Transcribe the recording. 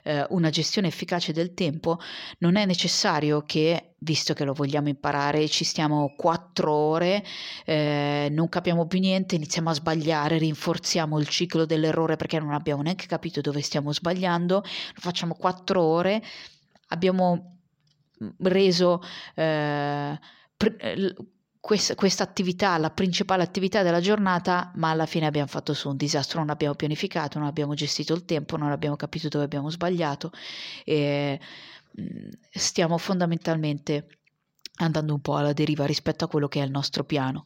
eh, una gestione efficace del tempo, non è necessario che, visto che lo vogliamo imparare, ci stiamo quattro ore, eh, non capiamo più niente, iniziamo a sbagliare, rinforziamo il ciclo dell'errore perché non abbiamo neanche capito dove stiamo sbagliando. Lo facciamo quattro ore, abbiamo. Reso eh, pre- questa attività la principale attività della giornata, ma alla fine abbiamo fatto su un disastro. Non abbiamo pianificato, non abbiamo gestito il tempo, non abbiamo capito dove abbiamo sbagliato. E stiamo fondamentalmente. Andando un po' alla deriva rispetto a quello che è il nostro piano,